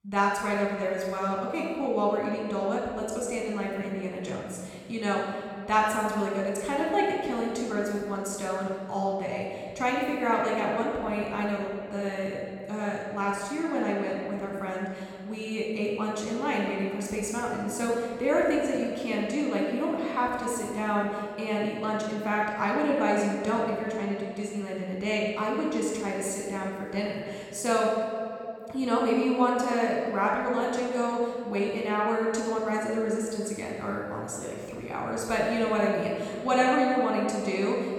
That's right over there as well. Okay, cool. While we're eating Dole Whip, let's go stand in line for Indiana Jones. You know, that sounds really good. It's kind of like killing two birds with one stone all day, trying to figure out, like, at one point, I know the. the uh, last year, when I went with our friend, we ate lunch in line waiting for Space Mountain. So, there are things that you can do. Like, you don't have to sit down and eat lunch. In fact, I would advise you don't if you're trying to do Disneyland in a day. I would just try to sit down for dinner. So, you know, maybe you want to grab your lunch and go wait an hour to go on Rise of the Resistance again, or honestly, like three hours. But you know what I mean. Whatever you're wanting to do,